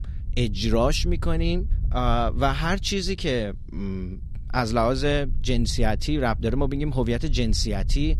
اجراش میکنیم و هر چیزی که از لحاظ جنسیتی رب داره ما میگیم هویت جنسیتی